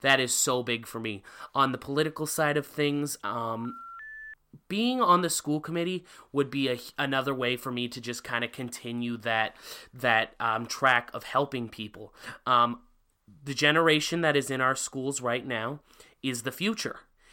that is so big for me. On the political side of things, um, being on the school committee would be a, another way for me to just kind of continue that that um, track of helping people. Um, the generation that is in our schools right now is the future,